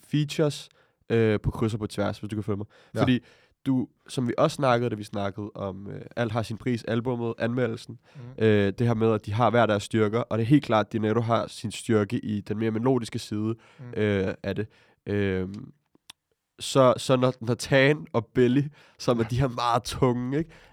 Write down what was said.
features, øh, På kryds og på tværs, Hvis du kan følge mig, ja. Fordi, du, som vi også snakkede, da vi snakkede om, øh, alt har sin pris, albumet, anmeldelsen, mm. øh, det her med, at de har hver deres styrker, og det er helt klart, at netop har sin styrke i den mere melodiske side mm. øh, af det. Øh, så så når, når Tan og Belly som er de her meget tunge,